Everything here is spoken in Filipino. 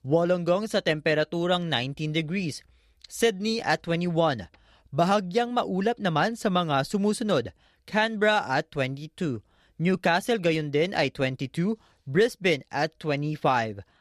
Wollongong sa temperaturang 19 degrees. Sydney at 21. Bahagyang maulap naman sa mga sumusunod. Canberra at 22. Newcastle gayon din ay 22. Brisbane at